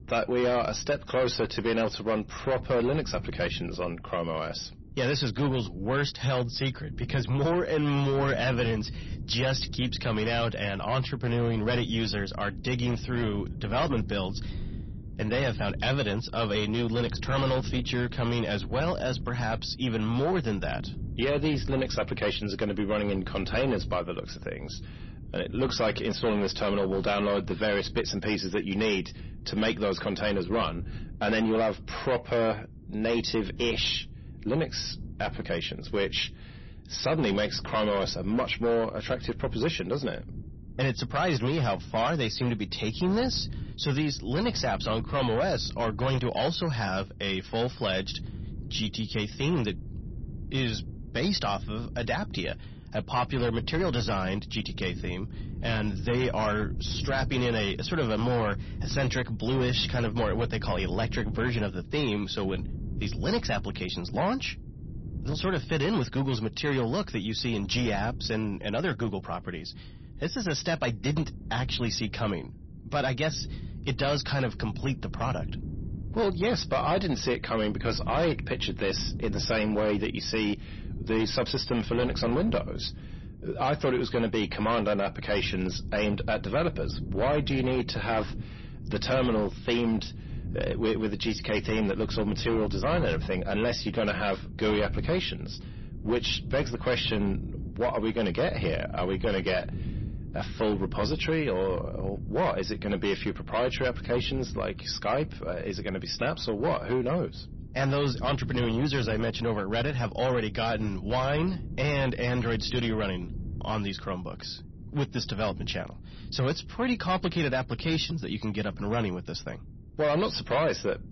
that we are a step closer to being able to run proper Linux applications on Chrome OS. Yeah, this is Google's worst held secret because more and more evidence just keeps coming out and entrepreneuring Reddit users are digging through development builds, and they have found evidence of a new Linux terminal feature coming as well as perhaps even more than that. Yeah, these Linux applications are going to be running in containers by the looks of things. And it looks like installing this terminal will download the various bits and pieces that you need to make those containers run. And then you'll have proper native ish Linux applications, which suddenly makes Chrome OS a much more attractive proposition, doesn't it? And it surprised me how far they seem to be taking this. So these Linux apps on Chrome OS are going to also have a full fledged GTK theme that is. Based off of Adaptia, a popular material designed GTK theme. And they are strapping in a sort of a more eccentric, bluish, kind of more what they call electric version of the theme. So when these Linux applications launch, they'll sort of fit in with Google's material look that you see in G apps and, and other Google properties. This is a step I didn't actually see coming. But I guess it does kind of complete the product. Well, yes, but I didn't see it coming because I had pictured this in the same way that you see. The subsystem for Linux on Windows. I thought it was going to be command line applications aimed at developers. Why do you need to have the terminal themed uh, with a the GTK theme that looks all Material Design and everything? Unless you're going to have GUI applications, which begs the question: What are we going to get here? Are we going to get a full repository, or or what? Is it going to be a few proprietary applications like Skype? Uh, is it going to be snaps or what? Who knows? and those entrepreneurial users i mentioned over at reddit have already gotten wine and android studio running on these chromebooks with this development channel so it's pretty complicated applications that you can get up and running with this thing well i'm not surprised that